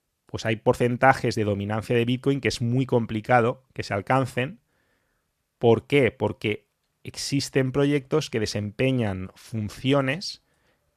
pues hay porcentajes de dominancia de Bitcoin que es muy complicado que se alcancen. ¿Por qué? Porque existen proyectos que desempeñan funciones